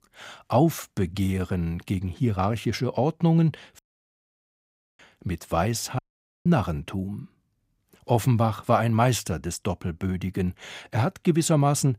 Aufbegehren gegen hierarchische Ordnungen verbindet mit Weisheit Narrentum. Offenbach war ein Meister des Doppelbödigen, er hat gewissermaßen